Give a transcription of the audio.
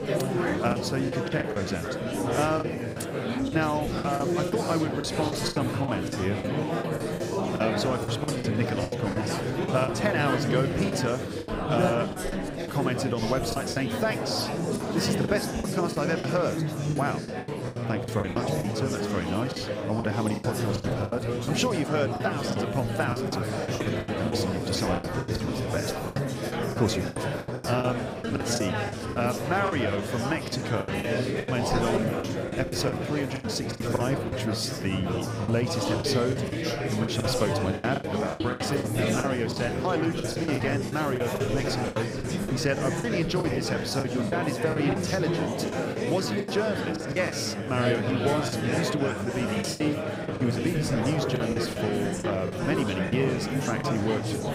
so you could check those out. Um, now, um, I thought I would respond to some comments here. Um, so I've responded to Nikolai's comment uh, ten hours ago. Peter. Uh, Commented on the website saying, Thanks, this is the best podcast I've ever heard. Wow, thanks very much, Peter. That's very nice. I wonder how many podcasts you've heard. I'm sure you've heard thousands upon thousands of other podcasts and you've decided that this one is the best, right? Of course you have. Um, let's see. Uh, Mario from Mexico commented on episode 365, which was the latest episode. In which I spoke to my dad about Brexit, and Mario said, Hi, Luke, it's me again, Mario from Mexico. He said, I've really enjoyed this episode. Your dad is very intelligent. Was he a journalist? Yes, Mario, he was. He used to work for the BBC. He was a BBC news journalist for uh, many, many years. In fact, he worked